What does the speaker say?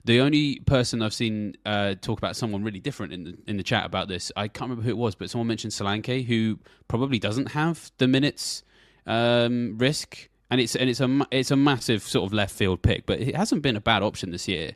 The only person I've seen uh, talk about someone really different in the, in the chat about this, I can't remember who it was, but someone mentioned Solanke, who probably doesn't have the minutes um, risk. And it's, and it's a it's a massive sort of left field pick, but it hasn't been a bad option this year,